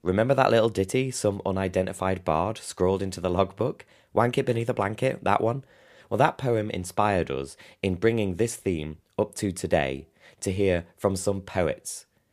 remember that little ditty some unidentified bard scrawled into the logbook wank it beneath a blanket that one well that poem inspired us in bringing this theme up to today to hear from some poets